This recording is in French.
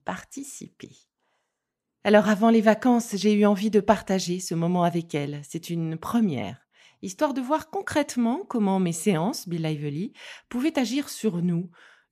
participer. Alors, avant les vacances, j'ai eu envie de partager ce moment avec elle. C'est une première. Histoire de voir concrètement comment mes séances, Bill Lively, pouvaient agir sur nous.